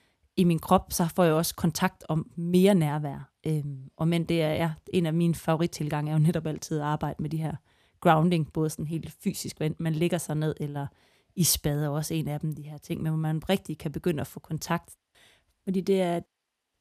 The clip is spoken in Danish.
i min krop, så får jeg også kontakt om og mere nærvær. Øhm, og men det er ja, en af mine favorittilgange, er jo netop altid at arbejde med de her grounding, både sådan helt fysisk, hvor man ligger sig ned, eller i spader også en af dem, de her ting, men hvor man rigtig kan begynde at få kontakt. Fordi det er,